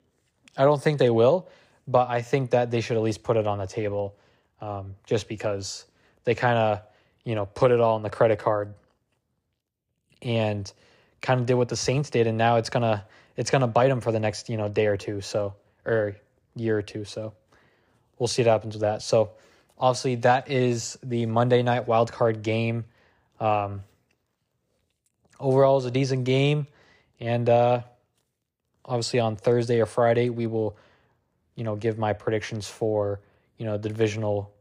i don't think they will but i think that they should at least put it on the table um, just because they kind of you know put it all in the credit card and kind of did what the saints did and now it's gonna it's gonna bite them for the next you know day or two so or year or two so we'll see what happens with that so obviously that is the monday night wild card game um overall is a decent game and uh obviously on thursday or friday we will you know give my predictions for you know the divisional